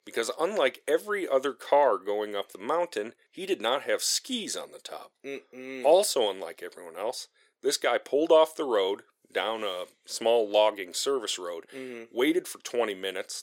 because, unlike every other car going up the mountain, he did not have skis on the top. Mm-mm. Also, unlike everyone else, this guy pulled off the road down a small logging service road, mm-hmm. waited for 20 minutes,